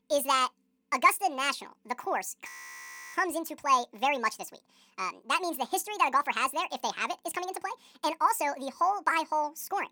is that Augusta National. The course comes into play very much this week. Um, that means the history that a golfer has there, if they have it, is coming into play, and also the hole by hole